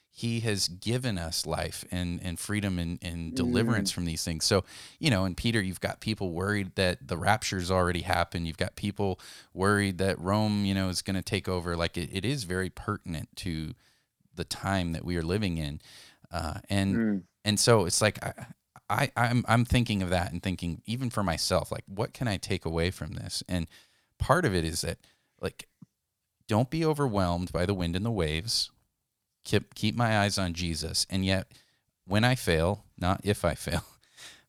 He has given us life and and freedom and, and mm-hmm. deliverance from these things. So you know and Peter, you've got people worried that the raptures already happened. You've got people worried that Rome you know is going to take over like it, it is very pertinent to, the time that we are living in. Uh, and, mm. and so it's like, I, I, I'm, I'm thinking of that and thinking even for myself, like, what can I take away from this? And part of it is that like, don't be overwhelmed by the wind and the waves. Keep, keep my eyes on Jesus. And yet when I fail, not if I fail,